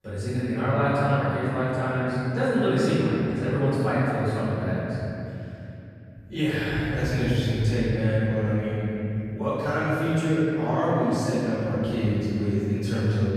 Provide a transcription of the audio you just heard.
But is it gonna be in our lifetime, our kids' lifetimes? It doesn't really seem like it because everyone's fighting for those fucking bags. Yeah, that's an interesting take, man. But I mean, what kind of future are we setting up our kids with in terms of